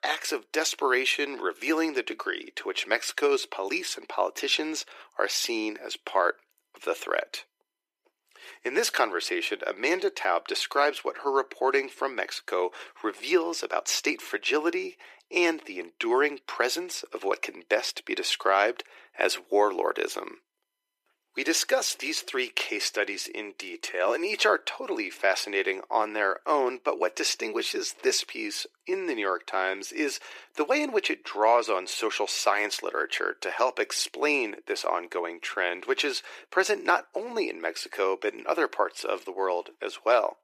acts of desperation revealing the degree to which Mexico's police and politicians are seen as part of the threat. In this conversation, Amanda Taub describes what her reporting from Mexico reveals about state fragility and the enduring presence of what can best be described as warlordism. We discuss these three case studies in detail, and each are totally fascinating on their own, but what distinguishes this piece. In the New York Times, is the way in which it draws on social science literature to help explain this ongoing trend, which is present not only in Mexico, but in other parts of the world as well.